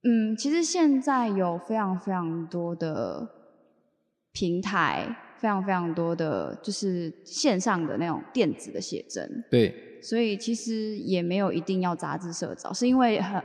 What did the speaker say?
其实现在有非常非常多的平台，非常非常多的，就是线上的那种电子的写真。对，所以其实也没有一定要杂志社找，是因为很